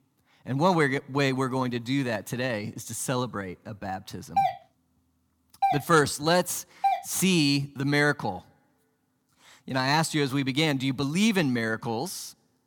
And one way we're going to do that today is to celebrate a baptism. But first, let's. See the miracle. You know, I asked you as we began, do you believe in miracles?